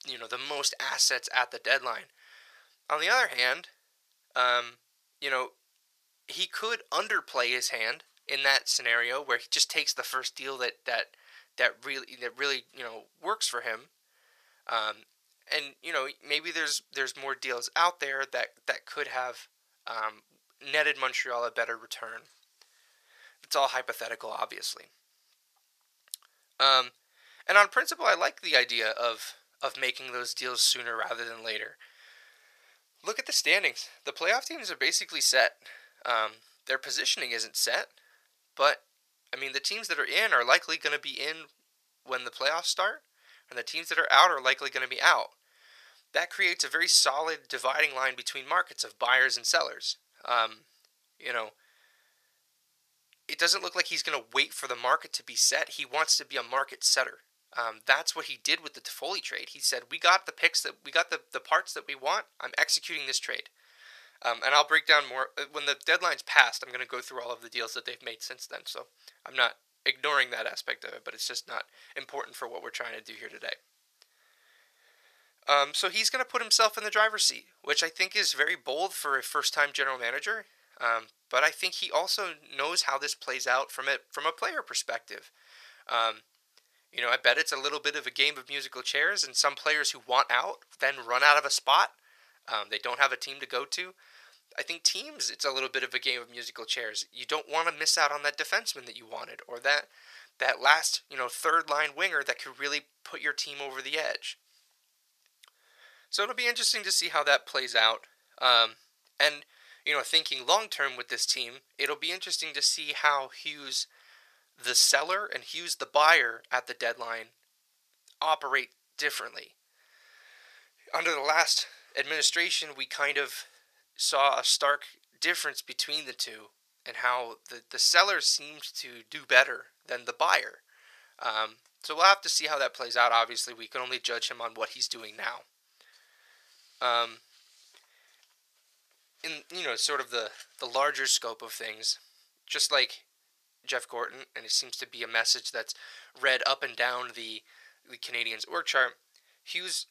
you know the most assets at the deadline. On the other hand, um, you know, he could underplay his hand in that scenario where he just takes the first deal that that that really that really you know works for him. Um, and you know maybe there's there's more deals out there that that could have um, netted Montreal a better return. It's all hypothetical, obviously. Um, and on principle, I like the idea of. Of making those deals sooner rather than later. Look at the standings. The playoff teams are basically set. Um, Their positioning isn't set, but I mean, the teams that are in are likely going to be in when the playoffs start, and the teams that are out are likely going to be out. That creates a very solid dividing line between markets of buyers and sellers. Um, You know, it doesn't look like he's going to wait for the market to be set, he wants to be a market setter. Um, that's what he did with the Toffoli trade. He said, we got the picks that we got the, the parts that we want. I'm executing this trade. Um, and I'll break down more when the deadlines passed, I'm going to go through all of the deals that they've made since then. So I'm not ignoring that aspect of it, but it's just not important for what we're trying to do here today. Um, so he's going to put himself in the driver's seat, which I think is very bold for a first time general manager. Um, but I think he also knows how this plays out from it, from a player perspective, um, you know, I bet it's a little bit of a game of musical chairs, and some players who want out then run out of a spot. Um, they don't have a team to go to. I think teams, it's a little bit of a game of musical chairs. You don't want to miss out on that defenseman that you wanted, or that that last you know third line winger that could really put your team over the edge. So it'll be interesting to see how that plays out. Um, and you know, thinking long term with this team, it'll be interesting to see how Hughes the seller and hughes the buyer at the deadline operate differently under the last administration we kind of saw a stark difference between the two and how the, the seller seemed to do better than the buyer um, so we'll have to see how that plays out obviously we can only judge him on what he's doing now um, in you know sort of the the larger scope of things just like Jeff Gorton, and it seems to be a message that's read up and down the, the Canadian's org chart,